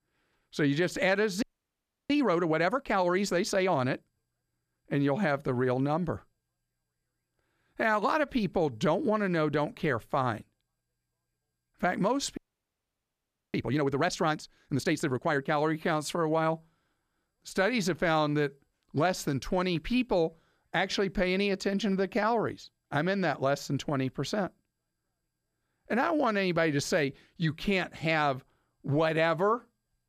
So you just add a zero to whatever calories they say on it, and you'll have the real number. Now, a lot of people don't want to know, don't care, fine. In fact, most people, you know, with the restaurants and the states that have required calorie counts for a while, Studies have found that less than 20 people actually pay any attention to the calories. I'm in that less than 20%. And I don't want anybody to say you can't have whatever